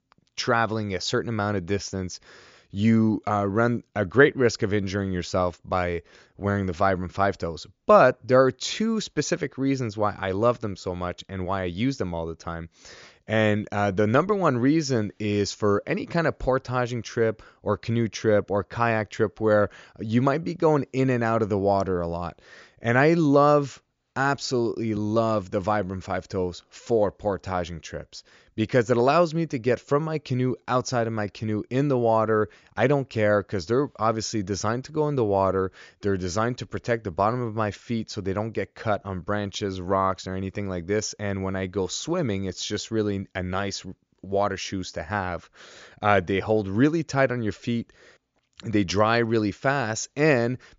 traveling a certain amount of distance you uh, run a great risk of injuring yourself by wearing the Vibram Five Toes, but there are two specific reasons why I love them so much and why I use them all the time. And uh, the number one reason is for any kind of portaging trip or canoe trip or kayak trip where you might be going in and out of the water a lot. And I love, absolutely love, the Vibram Five Toes for portaging trips because it allows me to get from my canoe outside of my canoe in the water i don't care because they're obviously designed to go in the water they're designed to protect the bottom of my feet so they don't get cut on branches rocks or anything like this and when i go swimming it's just really a nice water shoes to have uh, they hold really tight on your feet they dry really fast and